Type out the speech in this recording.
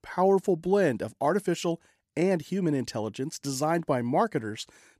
powerful blend of artificial and human intelligence designed by marketers